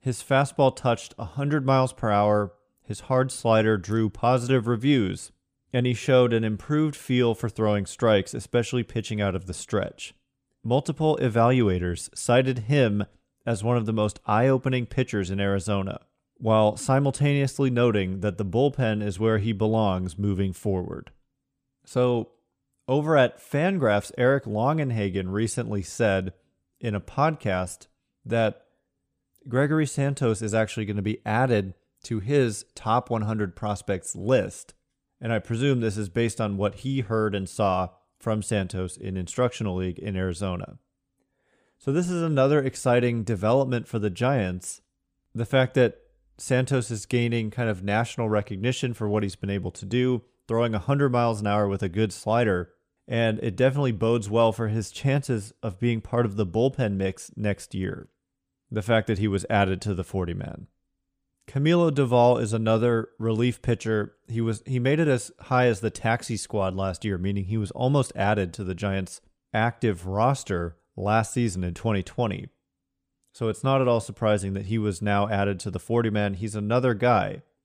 His fastball touched 100 miles per hour, his hard slider drew positive reviews, and he showed an improved feel for throwing strikes, especially pitching out of the stretch. Multiple evaluators cited him as one of the most eye opening pitchers in Arizona, while simultaneously noting that the bullpen is where he belongs moving forward. So, over at FanGraphs, Eric Longenhagen recently said in a podcast that Gregory Santos is actually going to be added to his top 100 prospects list, and I presume this is based on what he heard and saw from Santos in instructional league in Arizona. So this is another exciting development for the Giants. The fact that Santos is gaining kind of national recognition for what he's been able to do, throwing 100 miles an hour with a good slider, and it definitely bodes well for his chances of being part of the bullpen mix next year. The fact that he was added to the 40man. Camilo Duval is another relief pitcher. He was he made it as high as the taxi squad last year, meaning he was almost added to the Giants active roster last season in 2020. So it's not at all surprising that he was now added to the 40man. He's another guy,